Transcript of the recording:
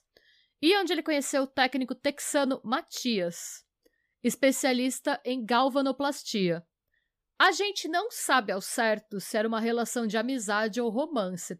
e onde ele conheceu o técnico texano Matias, especialista em galvanoplastia. A gente não sabe ao certo se era uma relação de amizade ou romance,